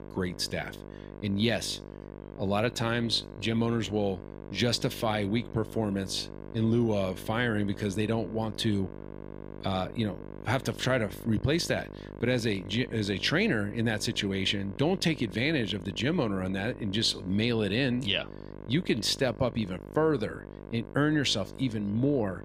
great staff and yes a lot of times gym owners will justify weak performance in lieu of firing because they don't want to uh, you know have to try to replace that but as a as a trainer in that situation don't take advantage of the gym owner on that and just mail it in yeah you can step up even further and earn yourself even more